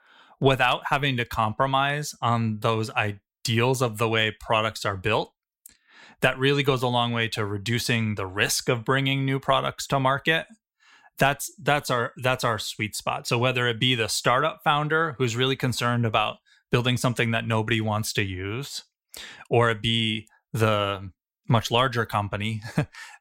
without having to compromise on those ideals of the way products are built, that really goes a long way to reducing the risk of bringing new products to market. That's, that's, our, that's our sweet spot. So whether it be the startup founder who's really concerned about building something that nobody wants to use, or it be the much larger company